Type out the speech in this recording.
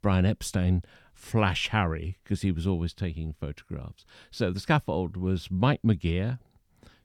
Brian Epstein "Flash Harry" because he was always taking photographs. So the Scaffold was Mike McGear,